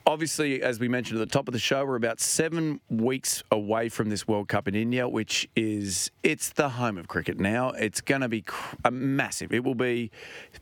obviously, as we mentioned at the top of the show, we're about seven weeks away from this World Cup in India, which is it's the home of cricket. Now it's going to be a massive. It will be